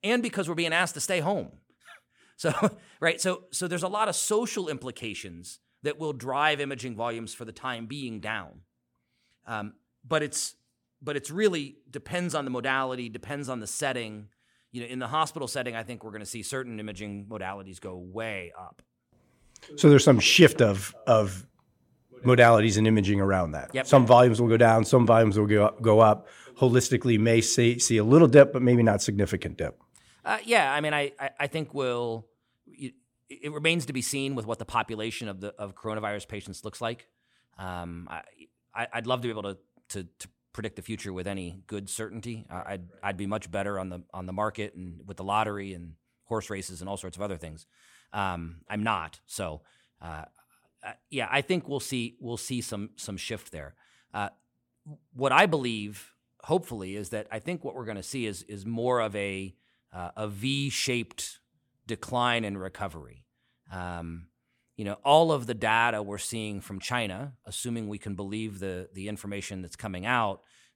and because we're being asked to stay home, so right, so so there's a lot of social implications that will drive imaging volumes for the time being down. Um, but it's but it's really depends on the modality, depends on the setting. You know, in the hospital setting, I think we're going to see certain imaging modalities go way up. So there's some shift of of modalities and imaging around that yep. some volumes will go down some volumes will go up holistically may see see a little dip but maybe not significant dip uh, yeah i mean i i think we'll it remains to be seen with what the population of the of coronavirus patients looks like um, i i'd love to be able to, to to predict the future with any good certainty uh, i'd i'd be much better on the on the market and with the lottery and horse races and all sorts of other things um, i'm not so uh, uh, yeah, I think we'll see we'll see some some shift there. Uh, what I believe, hopefully, is that I think what we're going to see is is more of a, uh, a shaped decline and recovery. Um, you know, all of the data we're seeing from China, assuming we can believe the the information that's coming out,